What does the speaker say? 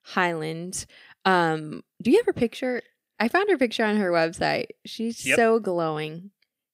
Highland um do you have her picture? I found her picture on her website. She's yep. so glowing.